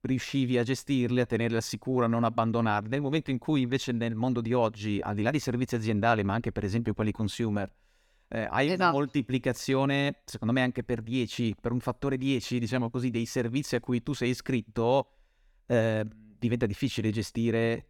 riuscivi a gestirli a tenerli sicuri, a sicuro non abbandonarli nel momento in cui invece nel mondo di oggi al di là di servizi aziendali ma anche per esempio quelli consumer eh, hai una moltiplicazione secondo me anche per 10 per un fattore 10 diciamo così dei servizi a cui tu sei iscritto eh, diventa difficile gestire